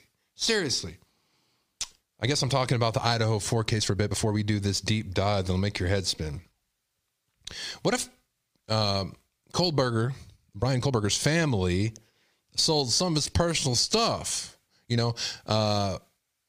seriously i guess i'm talking about the idaho four case for a bit before we do this deep dive that'll make your head spin what if uh Coldberger, brian burgers, family sold some of his personal stuff you know uh